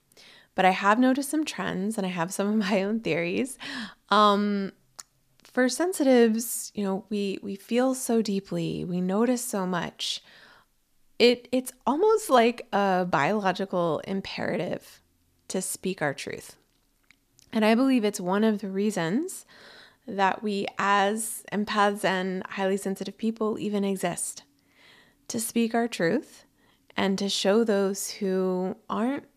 but I have noticed some trends and I have some of my own theories um for sensitives you know we, we feel so deeply we notice so much it, it's almost like a biological imperative to speak our truth and i believe it's one of the reasons that we as empaths and highly sensitive people even exist to speak our truth and to show those who aren't